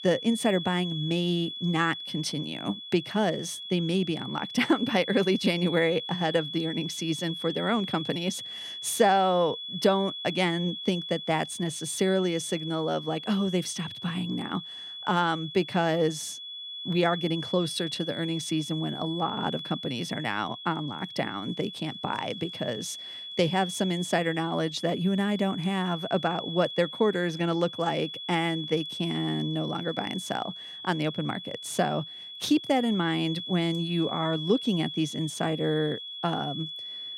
the insider buying may not continue because they may be on lockdown by early January ahead of the earnings season for their own companies. So don't, again, think that that's necessarily a signal of like, oh, they've stopped buying now um, because. We are getting closer to the earnings season when a lot of companies are now on lockdown. They can't buy because they have some insider knowledge that you and I don't have about what their quarter is going to look like, and they can no longer buy and sell on the open market. So keep that in mind when you are looking at these insider um,